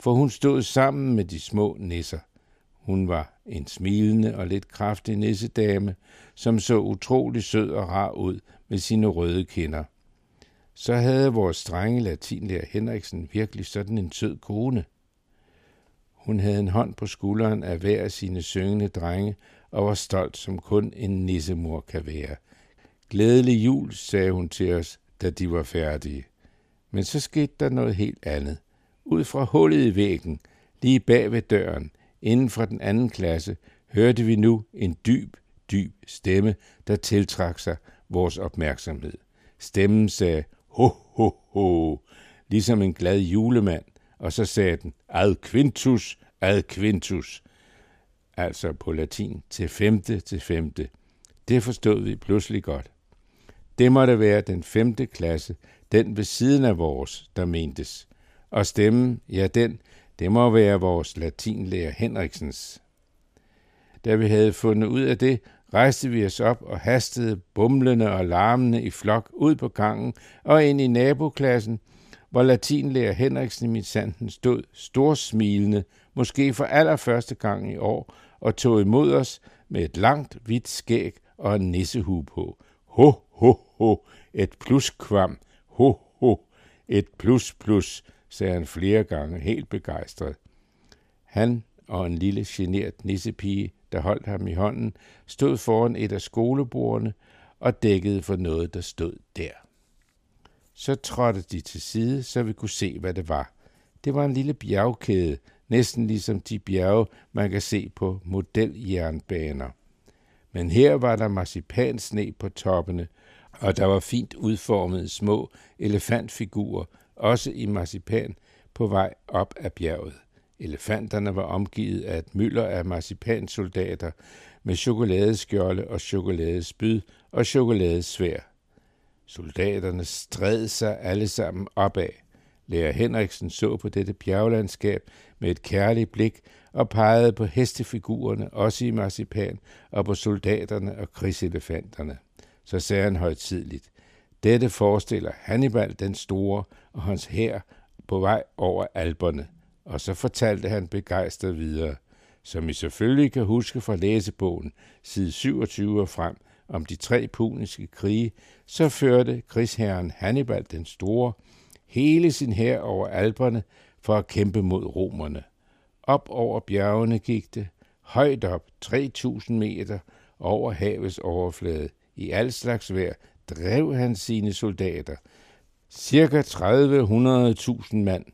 for hun stod sammen med de små nisser. Hun var en smilende og lidt kraftig nissedame, som så utrolig sød og rar ud med sine røde kinder. Så havde vores strenge latinlærer Henriksen virkelig sådan en sød kone. Hun havde en hånd på skulderen af hver af sine syngende drenge og var stolt, som kun en nissemor kan være. Glædelig jul, sagde hun til os, da de var færdige. Men så skete der noget helt andet. Ud fra hullet i væggen, lige bag ved døren, inden fra den anden klasse, hørte vi nu en dyb, dyb stemme, der tiltrækker sig vores opmærksomhed. Stemmen sagde, ho, ho, ho, ligesom en glad julemand, og så sagde den, ad quintus, ad quintus, altså på latin, til femte, til femte. Det forstod vi pludselig godt. Det måtte være den femte klasse, den ved siden af vores, der mentes. Og stemmen, ja den, det må være vores latinlærer Henriksens. Da vi havde fundet ud af det, rejste vi os op og hastede bumlende og larmende i flok ud på gangen og ind i naboklassen, hvor latinlærer Henriksen i mit stod storsmilende, måske for allerførste gang i år, og tog imod os med et langt hvidt skæg og en nissehu på. Ho, ho, ho, et pluskvam. Ho, ho, et plus, plus sagde han flere gange helt begejstret. Han og en lille genert nissepige, der holdt ham i hånden, stod foran et af skolebordene og dækkede for noget, der stod der. Så trådte de til side, så vi kunne se, hvad det var. Det var en lille bjergkæde, næsten ligesom de bjerge, man kan se på modeljernbaner. Men her var der marcipan på toppene, og der var fint udformede små elefantfigurer, også i marcipan, på vej op ad bjerget. Elefanterne var omgivet af et af marcipansoldater med chokoladeskjolde og chokoladespyd og chokoladesvær. Soldaterne stræd sig alle sammen opad. Lærer Henriksen så på dette bjerglandskab med et kærligt blik og pegede på hestefigurerne, også i marcipan, og på soldaterne og krigselefanterne. Så sagde han højtidligt, dette forestiller Hannibal den Store og hans hær på vej over alberne. Og så fortalte han begejstret videre, som I selvfølgelig kan huske fra læsebogen side 27 og frem om de tre puniske krige, så førte krigsherren Hannibal den Store hele sin hær over alberne for at kæmpe mod romerne. Op over bjergene gik det, højt op 3000 meter over havets overflade, i al slags vejr drev han sine soldater, cirka 30000 mand